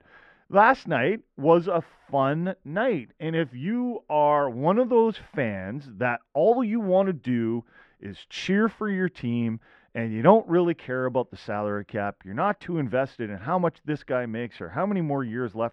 Last night was a fun night. And if you are one of those fans that all you want to do is cheer for your team and you don't really care about the salary cap, you're not too invested in how much this guy makes or how many more years